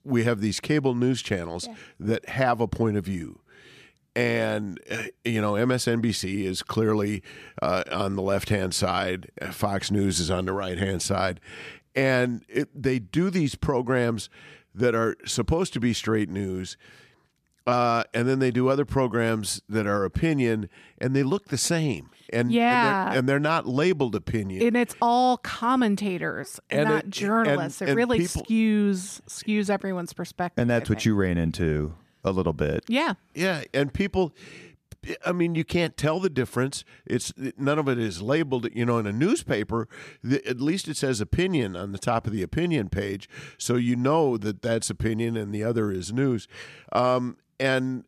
we have these cable news channels yeah. that have a point of view and you know msnbc is clearly uh, on the left hand side fox news is on the right hand side and it, they do these programs that are supposed to be straight news uh, and then they do other programs that are opinion, and they look the same, and yeah, and they're, and they're not labeled opinion, and it's all commentators, and not it, journalists. And, it and really people, skews skews everyone's perspective, and that's what you ran into a little bit, yeah, yeah. And people, I mean, you can't tell the difference. It's none of it is labeled. You know, in a newspaper, the, at least it says opinion on the top of the opinion page, so you know that that's opinion, and the other is news. Um, and